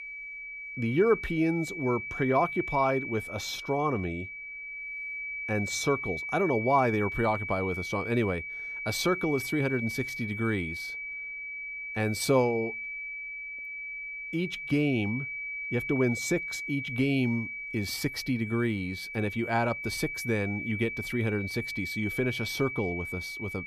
the Europeans were preoccupied with astronomy and circles. I don't know why they were preoccupied with astronomy. Anyway, a circle is 360 degrees. And so each game, you have to win six. Each game is 60 degrees. And if you add up the six, then you get to 360. So you finish a circle with a, with a,